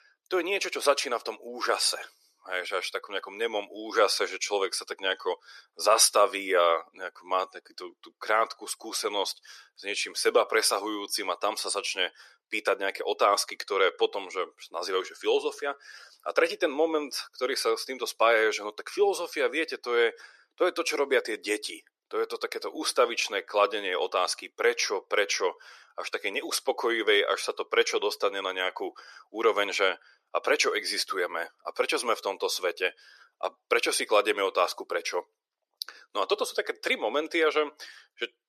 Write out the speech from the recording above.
to je niečo, čo začína v tom úžase, Hej, že až v takom nejakom nemom úžase, že človek sa tak nejako zastaví a nejako má takúto, tú krátku skúsenosť s niečím seba presahujúcim a tam sa začne pýtať nejaké otázky, ktoré potom, že nazývajú, že filozofia, a tretí ten moment, ktorý sa s týmto spája, je, že no tak filozofia, viete, to je to, je to čo robia tie deti. To je to takéto ústavičné kladenie otázky, prečo, prečo, až také neuspokojivej, až sa to prečo dostane na nejakú úroveň, že a prečo existujeme, a prečo sme v tomto svete, a prečo si kladieme otázku, prečo. No a toto sú také tri momenty, a že, že